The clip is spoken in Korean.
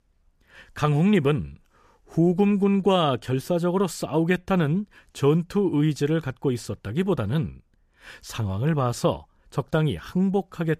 강홍립은 후금군과 결사적으로 싸우겠다는 전투 의지를 갖고 있었다기보다는 상황을 봐서 적당히